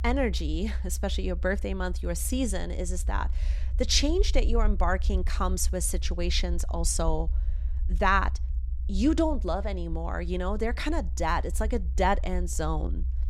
energy, especially your birthday month, your season is, is that the change that you're embarking comes with situations also that you don't love anymore. You know they're kind of dead. It's like a dead end zone.